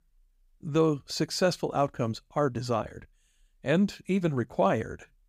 Though successful outcomes are desired and even required,